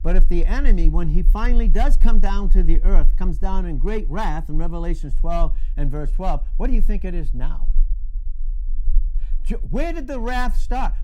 but if the enemy, when he finally does come down to the earth, comes down in great wrath in Revelation 12 and verse 12, what do you think it is now? where did the wrath start